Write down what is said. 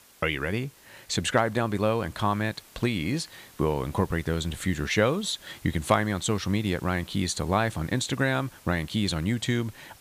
Are you ready? Subscribe down below and comment, please. We'll incorporate those into future shows. You can find me on social media at Ryan Keys to Life on Instagram, Ryan Keys on YouTube.